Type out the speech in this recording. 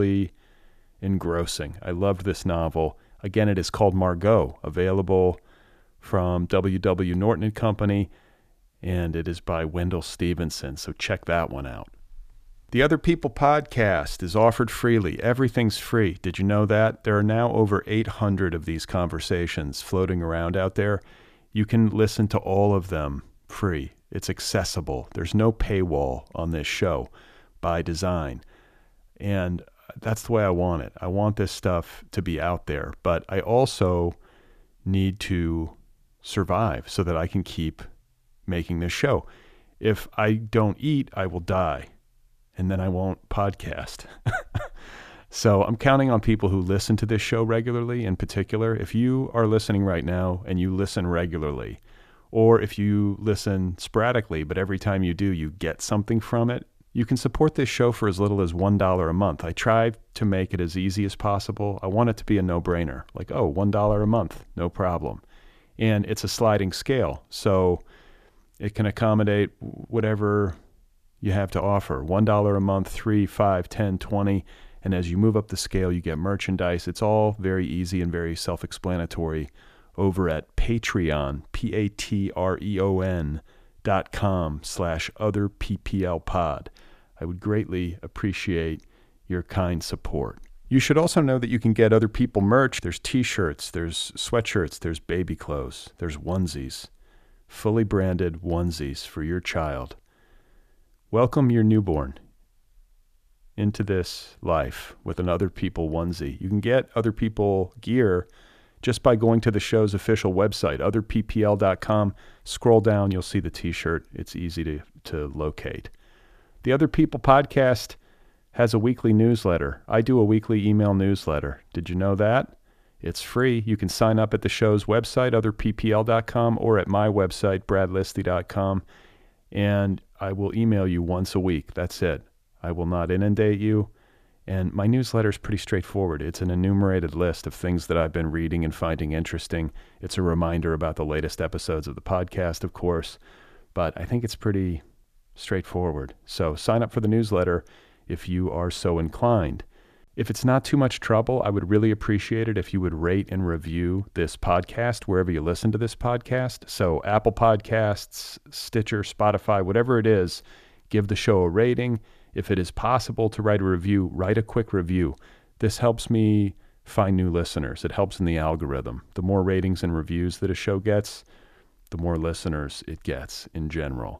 engrossing i loved this novel again it is called margot available from W.W. Norton and Company, and it is by Wendell Stevenson. So check that one out. The Other People podcast is offered freely. Everything's free. Did you know that? There are now over 800 of these conversations floating around out there. You can listen to all of them free. It's accessible. There's no paywall on this show by design. And that's the way I want it. I want this stuff to be out there. But I also need to. Survive so that I can keep making this show. If I don't eat, I will die, and then I won't podcast. so I'm counting on people who listen to this show regularly, in particular. If you are listening right now and you listen regularly, or if you listen sporadically, but every time you do, you get something from it, you can support this show for as little as one dollar a month. I try to make it as easy as possible. I want it to be a no-brainer, like, oh, one dollar a month, no problem. And it's a sliding scale, so it can accommodate whatever you have to offer $1 a month, $3, 5 10 20 And as you move up the scale, you get merchandise. It's all very easy and very self explanatory over at Patreon, P A T R E O N, dot com slash other PPL pod. I would greatly appreciate your kind support. You should also know that you can get other people merch. There's t shirts, there's sweatshirts, there's baby clothes, there's onesies, fully branded onesies for your child. Welcome your newborn into this life with another people onesie. You can get other people gear just by going to the show's official website, otherppl.com. Scroll down, you'll see the t shirt. It's easy to, to locate. The Other People podcast has a weekly newsletter. I do a weekly email newsletter. Did you know that? It's free. You can sign up at the show's website, otherppl.com or at my website bradlisty.com and I will email you once a week. That's it. I will not inundate you. And my newsletter is pretty straightforward. It's an enumerated list of things that I've been reading and finding interesting. It's a reminder about the latest episodes of the podcast, of course, but I think it's pretty straightforward. So sign up for the newsletter if you are so inclined, if it's not too much trouble, I would really appreciate it if you would rate and review this podcast wherever you listen to this podcast. So, Apple Podcasts, Stitcher, Spotify, whatever it is, give the show a rating. If it is possible to write a review, write a quick review. This helps me find new listeners. It helps in the algorithm. The more ratings and reviews that a show gets, the more listeners it gets in general.